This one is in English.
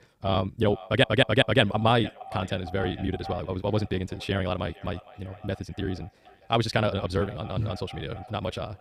um, you know, again, m- my content is very muted as well. I, I was well, I wasn't big into sharing a lot of my, my you know methods and theories, and I was just kind of uh, observing on on, mm-hmm. on social media, not much uh